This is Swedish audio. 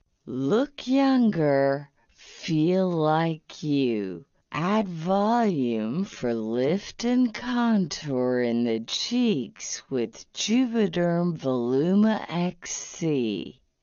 Look younger, feel like you. Add volume for lift and contour in the cheeks with Juvederm Voluma XC.